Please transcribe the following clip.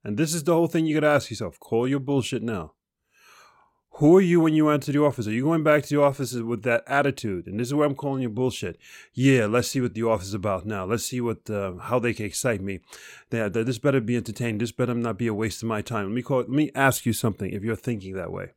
and this is the whole thing you gotta ask yourself call your bullshit now. Who are you when you enter the office? Are you going back to the office with that attitude? And this is where I'm calling your bullshit. Yeah, let's see what the office is about now. Let's see what uh, how they can excite me. They, they, this better be entertaining. This better not be a waste of my time. Let me call, Let me ask you something if you're thinking that way.